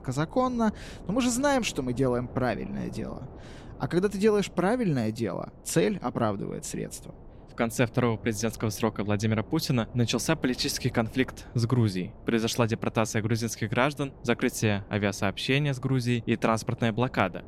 законно, но мы же знаем, что мы делаем правильное дело. А когда ты делаешь правильное дело, цель оправдывает средства. В конце второго президентского срока Владимира Путина начался политический конфликт с Грузией. Произошла депортация грузинских граждан, закрытие авиасообщения с Грузией и транспортная блокада.